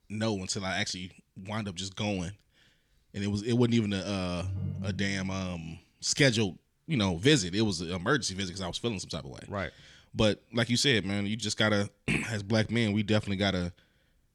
know until i actually wound up just going and it was it wasn't even a, uh, a damn um scheduled you know, visit. It was an emergency visit because I was feeling some type of way. Right. But like you said, man, you just gotta, as black men, we definitely gotta